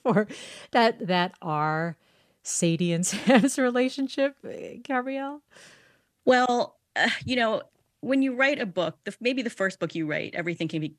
or that that are sadie and sam's relationship gabrielle well uh, you know when you write a book, the, maybe the first book you write, everything can be